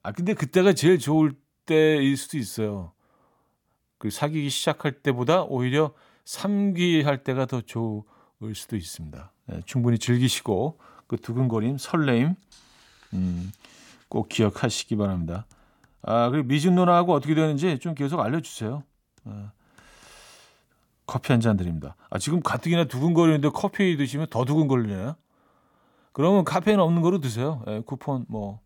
아, 근데 그때가 제일 좋을 때일 수도 있어요. 그, 사귀기 시작할 때보다 오히려 삼귀할 때가 더 좋을 수도 있습니다. 에, 충분히 즐기시고, 그 두근거림, 설레임, 음꼭 기억하시기 바랍니다. 아 그리고 미진노나하고 어떻게 되는지 좀 계속 알려주세요. 아, 커피 한잔 드립니다. 아 지금 가뜩이나 두근거리는데 커피 드시면 더 두근거리네요. 그러면 카페인 없는 거로 드세요. 에, 쿠폰 뭐